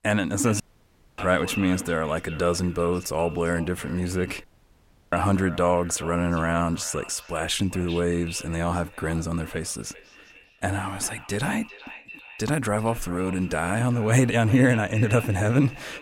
And it says so 4th, right? Which means there are like a dozen boats all blaring different music. are a 100 dogs running around, just like splashing through the waves. And they all have grins on their faces. And I was like, did I. Did I drive off the road and die on the way down here and I ended up in heaven?